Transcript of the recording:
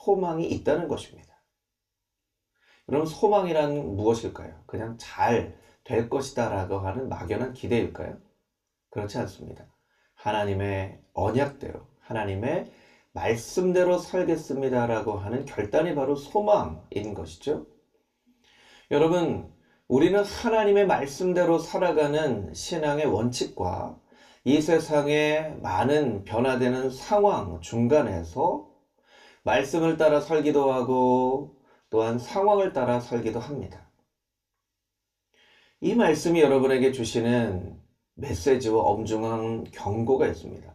있다는 것입니다. 그러분 소망이란 무엇일까요? 그냥 잘될 것이다 라고 하는 막연한 기대일까요? 그렇지 않습니다. 하나님의 언약대로, 하나님의 말씀대로 살겠습니다라고 하는 결단이 바로 소망인 것이죠. 여러분, 우리는 하나님의 말씀대로 살아가는 신앙의 원칙과 이 세상에 많은 변화되는 상황 중간에서 말씀을 따라 살기도 하고 또한 상황을 따라 살기도 합니다. 이 말씀이 여러분에게 주시는 메시지와 엄중한 경고가 있습니다.